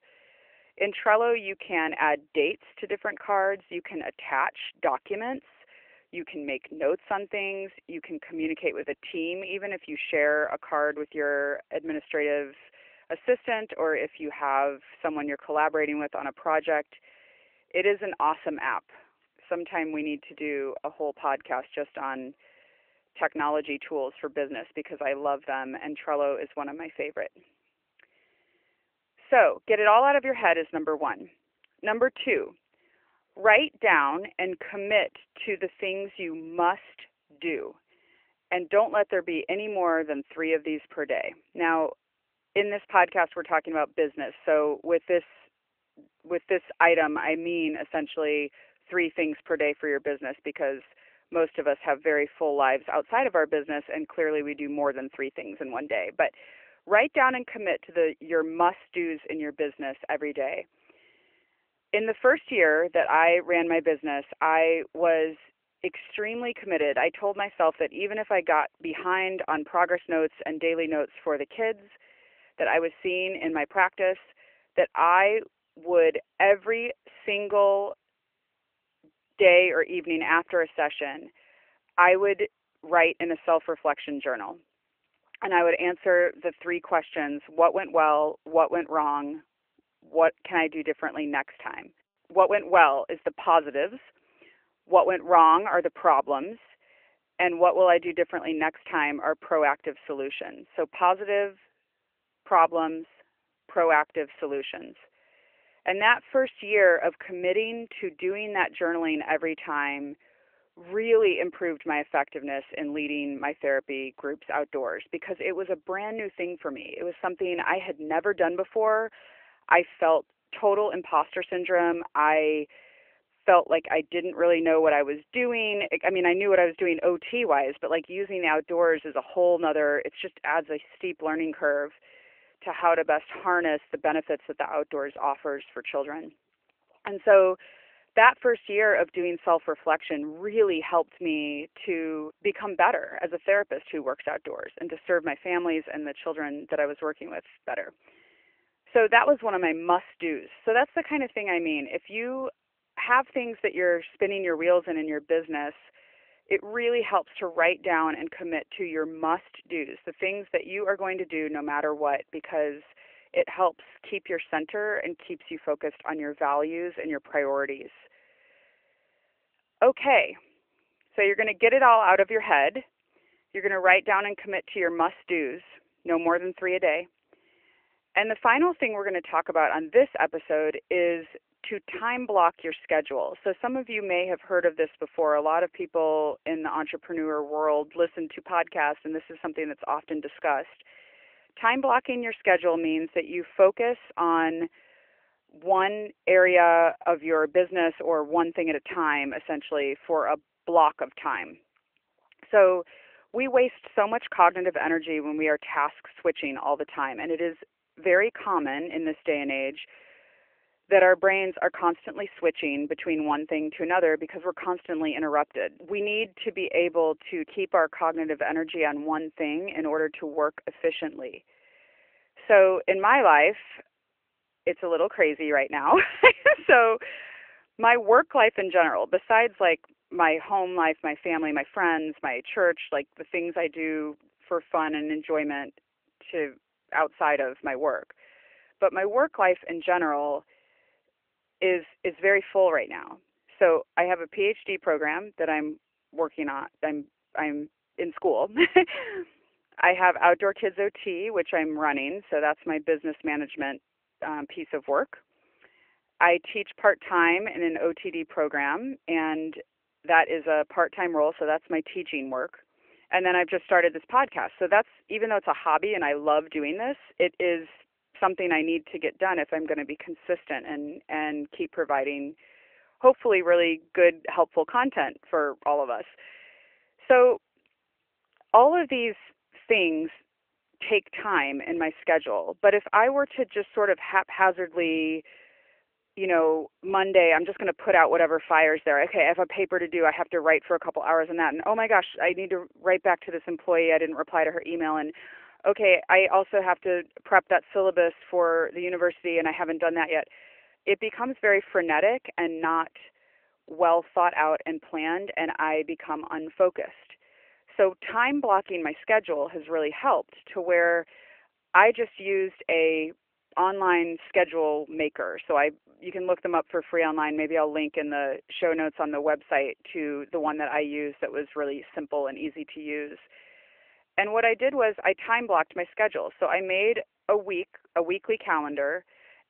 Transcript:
In Trello, you can add dates to different cards, you can attach documents. You can make notes on things. You can communicate with a team, even if you share a card with your administrative assistant or if you have someone you're collaborating with on a project. It is an awesome app. Sometime we need to do a whole podcast just on technology tools for business because I love them, and Trello is one of my favorite. So, get it all out of your head is number one. Number two, write down and commit to the things you must do and don't let there be any more than 3 of these per day now in this podcast we're talking about business so with this with this item i mean essentially 3 things per day for your business because most of us have very full lives outside of our business and clearly we do more than 3 things in one day but write down and commit to the your must-dos in your business every day in the first year that I ran my business, I was extremely committed. I told myself that even if I got behind on progress notes and daily notes for the kids that I was seeing in my practice, that I would every single day or evening after a session, I would write in a self reflection journal. And I would answer the three questions what went well, what went wrong. What can I do differently next time? What went well is the positives. What went wrong are the problems. And what will I do differently next time are proactive solutions. So, positive problems, proactive solutions. And that first year of committing to doing that journaling every time really improved my effectiveness in leading my therapy groups outdoors because it was a brand new thing for me. It was something I had never done before i felt total imposter syndrome i felt like i didn't really know what i was doing i mean i knew what i was doing o.t wise but like using the outdoors is a whole nother it's just adds a steep learning curve to how to best harness the benefits that the outdoors offers for children and so that first year of doing self reflection really helped me to become better as a therapist who works outdoors and to serve my families and the children that i was working with better so, that was one of my must do's. So, that's the kind of thing I mean. If you have things that you're spinning your wheels in in your business, it really helps to write down and commit to your must do's, the things that you are going to do no matter what, because it helps keep your center and keeps you focused on your values and your priorities. Okay, so you're going to get it all out of your head. You're going to write down and commit to your must do's, no more than three a day. And the final thing we're going to talk about on this episode is to time block your schedule. So, some of you may have heard of this before. A lot of people in the entrepreneur world listen to podcasts, and this is something that's often discussed. Time blocking your schedule means that you focus on one area of your business or one thing at a time, essentially, for a block of time. So, we waste so much cognitive energy when we are task switching all the time, and it is very common in this day and age that our brains are constantly switching between one thing to another because we're constantly interrupted. We need to be able to keep our cognitive energy on one thing in order to work efficiently. So, in my life, it's a little crazy right now. so, my work life in general, besides like my home life, my family, my friends, my church, like the things I do for fun and enjoyment, to outside of my work. but my work life in general is is very full right now. So I have a PhD program that I'm working on. I'm, I'm in school. I have outdoor kids OT which I'm running so that's my business management um, piece of work. I teach part-time in an OTD program and that is a part-time role so that's my teaching work and then I've just started this podcast. So that's even though it's a hobby and I love doing this, it is something I need to get done if I'm going to be consistent and and keep providing hopefully really good helpful content for all of us. So all of these things take time in my schedule. But if I were to just sort of haphazardly you know monday i'm just going to put out whatever fires there okay i have a paper to do i have to write for a couple hours on that and oh my gosh i need to write back to this employee i didn't reply to her email and okay i also have to prep that syllabus for the university and i haven't done that yet it becomes very frenetic and not well thought out and planned and i become unfocused so time blocking my schedule has really helped to where i just used a online schedule maker so i you can look them up for free online maybe i'll link in the show notes on the website to the one that i use that was really simple and easy to use and what i did was i time blocked my schedule so i made a week a weekly calendar